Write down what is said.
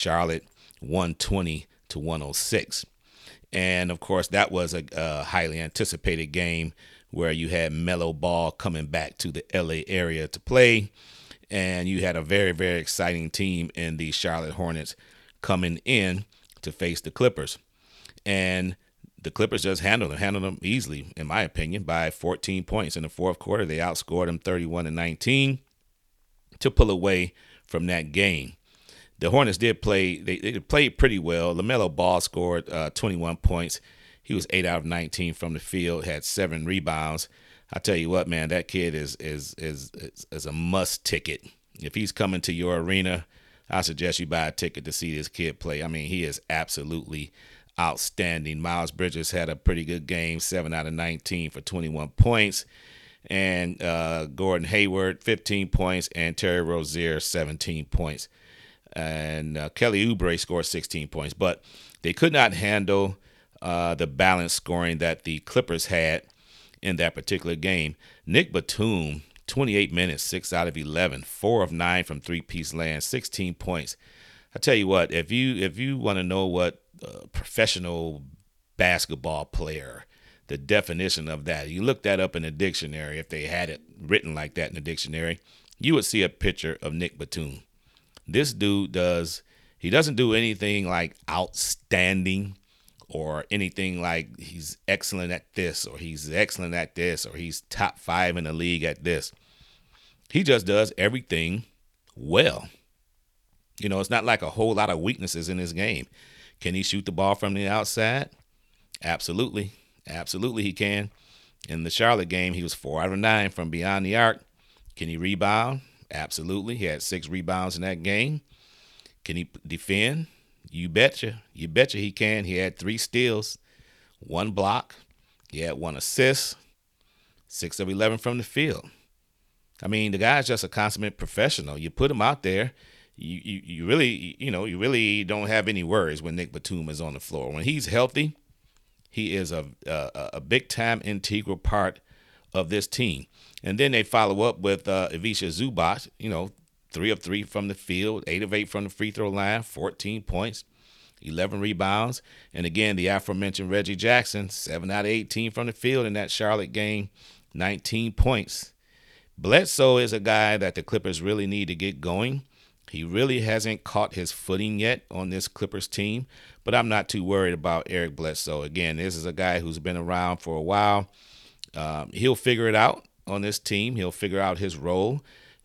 Charlotte 120 to 106. And of course, that was a, a highly anticipated game where you had Mellow Ball coming back to the LA area to play. And you had a very, very exciting team in the Charlotte Hornets coming in to face the Clippers. And the Clippers just handled them, handled them easily, in my opinion, by 14 points in the fourth quarter. They outscored them 31 19 to pull away from that game. The Hornets did play, they, they played pretty well. LaMelo Ball scored uh, 21 points. He was 8 out of 19 from the field, had seven rebounds. I tell you what, man, that kid is is is is, is a must-ticket. If he's coming to your arena, I suggest you buy a ticket to see this kid play. I mean, he is absolutely outstanding. Miles Bridges had a pretty good game, seven out of nineteen for twenty-one points, and uh, Gordon Hayward fifteen points, and Terry Rozier seventeen points, and uh, Kelly Oubre scored sixteen points. But they could not handle uh, the balanced scoring that the Clippers had in that particular game Nick Batum 28 minutes 6 out of 11 4 of 9 from 3-piece land 16 points I tell you what if you if you want to know what a uh, professional basketball player the definition of that you look that up in a dictionary if they had it written like that in the dictionary you would see a picture of Nick Batum this dude does he doesn't do anything like outstanding or anything like he's excellent at this, or he's excellent at this, or he's top five in the league at this. He just does everything well. You know, it's not like a whole lot of weaknesses in his game. Can he shoot the ball from the outside? Absolutely. Absolutely, he can. In the Charlotte game, he was four out of nine from beyond the arc. Can he rebound? Absolutely. He had six rebounds in that game. Can he defend? You betcha, you betcha he can. He had three steals, one block, he had one assist, six of 11 from the field. I mean, the guy's just a consummate professional. You put him out there, you, you, you really, you know, you really don't have any worries when Nick Batum is on the floor. When he's healthy, he is a a, a big time integral part of this team. And then they follow up with Ivisha uh, Zubac, you know, Three of three from the field, eight of eight from the free throw line, 14 points, 11 rebounds. And again, the aforementioned Reggie Jackson, seven out of 18 from the field in that Charlotte game, 19 points. Bledsoe is a guy that the Clippers really need to get going. He really hasn't caught his footing yet on this Clippers team, but I'm not too worried about Eric Bledsoe. Again, this is a guy who's been around for a while. Um, he'll figure it out on this team, he'll figure out his role.